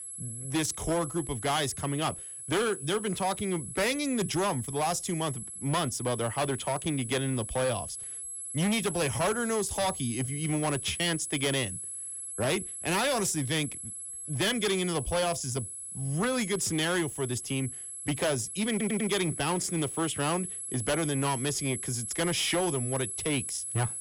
this core group of guys coming up? They're they've been talking banging the drum for the last two month, months about their how they're talking to get into the playoffs. You need to play harder nosed hockey if you even want a chance to get in, right? And I honestly think them getting into the playoffs is a really good scenario for this team because even getting bounced in the first round is better than not missing it because it's gonna show them what it takes yeah.